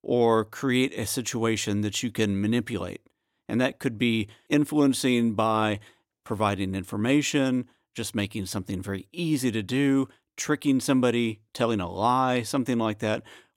Or create a situation that you can manipulate. And that could be influencing by providing information, just making something very easy to do, tricking somebody, telling a lie, something like that.